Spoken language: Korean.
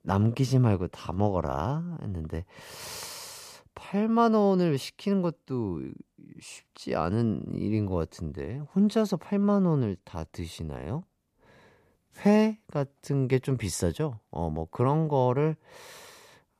남기지 말고 다 먹어라 했는데 (8만 원을) 시키는 것도 쉽지 않은 일인 것 같은데 혼자서 (8만 원을) 다 드시나요? 회 같은 게좀 비싸죠? 어, 뭐 그런 거를